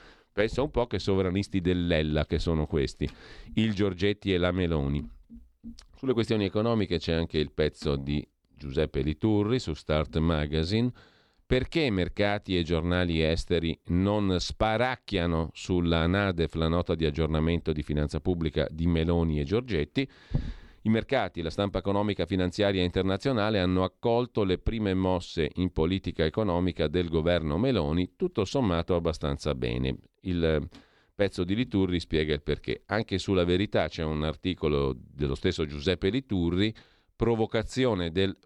Pensa un po' che sovranisti dell'Ella che sono questi, il Giorgetti e la Meloni. Sulle questioni economiche c'è anche il pezzo di Giuseppe Liturri su Start Magazine. Perché mercati e giornali esteri non sparacchiano sulla NADEF, la nota di aggiornamento di finanza pubblica di Meloni e Giorgetti? I mercati, la stampa economica finanziaria internazionale hanno accolto le prime mosse in politica economica del governo Meloni tutto sommato abbastanza bene. Il pezzo di Liturri spiega il perché. Anche sulla verità c'è un articolo dello stesso Giuseppe Liturri, provocazione del